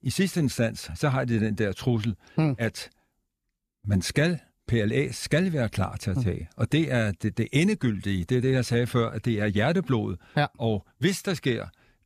i sidste instans, så har de den der trussel, mm. at man skal. PLA skal være klar til at tage. Okay. Og det er det, det endegyldige. Det er det, jeg sagde før, at det er hjerteblodet. Ja. Og hvis der sker